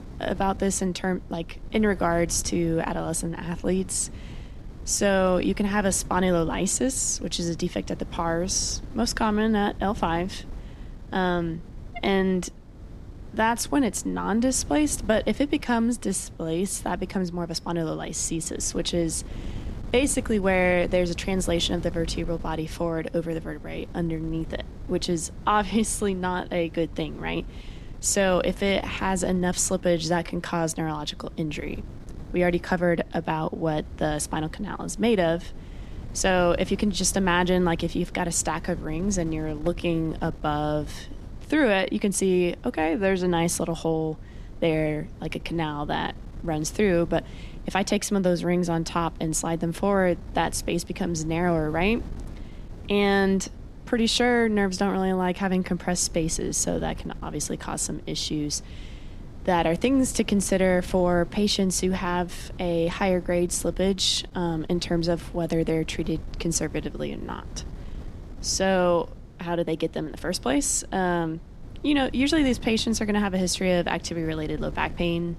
about this in terms, like in regards to adolescent athletes. So, you can have a spondylolysis, which is a defect at the PARS, most common at L5. Um, and that's when it's non-displaced but if it becomes displaced that becomes more of a spondylolisthesis which is basically where there's a translation of the vertebral body forward over the vertebrae underneath it which is obviously not a good thing right so if it has enough slippage that can cause neurological injury we already covered about what the spinal canal is made of so if you can just imagine like if you've got a stack of rings and you're looking above through it, you can see, okay, there's a nice little hole there, like a canal that runs through. But if I take some of those rings on top and slide them forward, that space becomes narrower, right? And pretty sure nerves don't really like having compressed spaces. So that can obviously cause some issues that are things to consider for patients who have a higher grade slippage um, in terms of whether they're treated conservatively or not. So how do they get them in the first place um, you know usually these patients are going to have a history of activity related low back pain